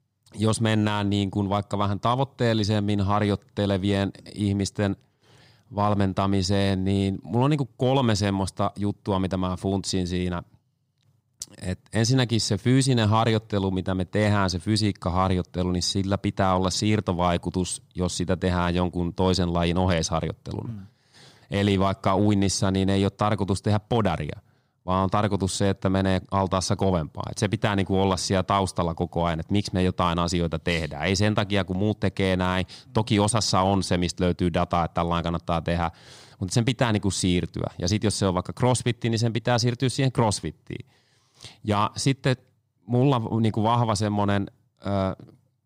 jos mennään niin kuin vaikka vähän tavoitteellisemmin harjoittelevien ihmisten valmentamiseen, niin mulla on niin kuin kolme semmoista juttua, mitä mä funtsin siinä. Et ensinnäkin se fyysinen harjoittelu, mitä me tehdään, se fysiikkaharjoittelu, niin sillä pitää olla siirtovaikutus, jos sitä tehdään jonkun toisen lajin oheisharjoitteluna. Mm. Eli vaikka uinnissa niin ei ole tarkoitus tehdä podaria, vaan on tarkoitus se, että menee altaassa kovempaa. Et se pitää niinku olla siellä taustalla koko ajan, että miksi me jotain asioita tehdään. Ei sen takia, kun muut tekee näin. Toki osassa on se, mistä löytyy dataa, että tällainen kannattaa tehdä. Mutta sen pitää niinku siirtyä. Ja sitten jos se on vaikka crossfit, niin sen pitää siirtyä siihen crossfittiin. Ja sitten minulla vahva semmoinen